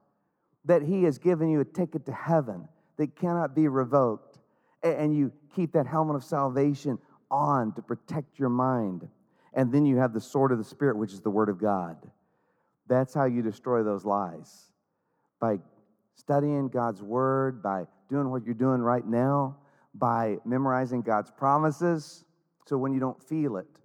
that He has given you a ticket to heaven that cannot be revoked, and you keep that helmet of salvation on to protect your mind, and then you have the sword of the Spirit, which is the Word of God. That's how you destroy those lies by studying God's Word, by doing what you're doing right now, by memorizing God's promises, so when you don't feel it,